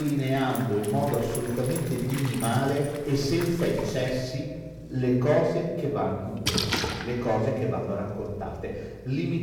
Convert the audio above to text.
in modo assolutamente minimale e senza eccessi le cose che vanno dette, le cose che vanno raccontate,